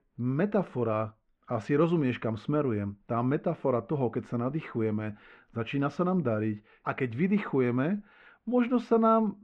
metafora, asi rozumieš, kam smerujem, tá metafora toho, keď sa nadýchujeme, začína sa nám dariť. A keď vydychujeme, možno sa nám